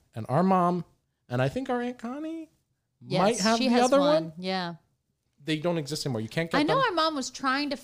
And our mom and I think our aunt Connie yes, might have she the has other one. one. Yeah they don't exist anymore. You can't get them. I know them. our mom was trying to